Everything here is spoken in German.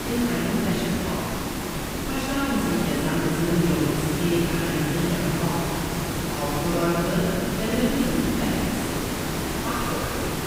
in einen Wäschekorb. Verstauen Sie Ihr Sammelsorium diskret an einem sicheren Ort. Aufgeräumt wird, wenn der Besuch weg ist. Achtung,